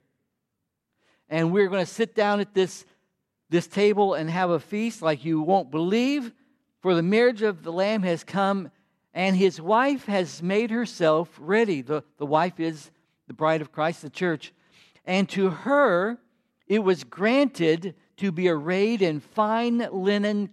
And we're going to sit down at this this table and have a feast like you won't believe for the marriage of the lamb has come and his wife has made herself ready the, the wife is the bride of christ the church and to her it was granted to be arrayed in fine linen